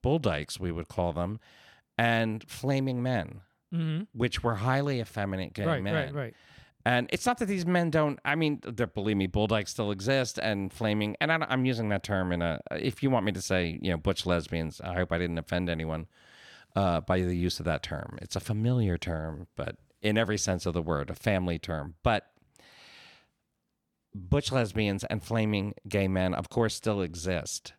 bull dykes we would call them and flaming men. Mm-hmm. Which were highly effeminate gay right, men, right, right, and it's not that these men don't. I mean, believe me, bulldogs still exist and flaming. And I'm using that term in a. If you want me to say, you know, butch lesbians, I hope I didn't offend anyone uh, by the use of that term. It's a familiar term, but in every sense of the word, a family term. But butch lesbians and flaming gay men, of course, still exist,